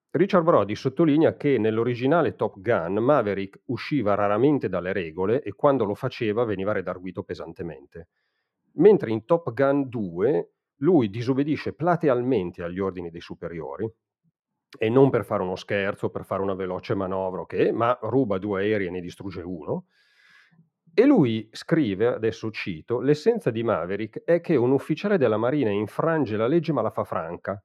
Richard Brody sottolinea che nell'originale Top Gun Maverick usciva raramente dalle regole e quando lo faceva veniva redarguito pesantemente Mentre in Top Gun 2 lui disobbedisce platealmente agli ordini dei superiori, e non per fare uno scherzo, per fare una veloce manovra, okay, ma ruba due aerei e ne distrugge uno. E lui scrive, adesso cito: L'essenza di Maverick è che un ufficiale della Marina infrange la legge ma la fa franca,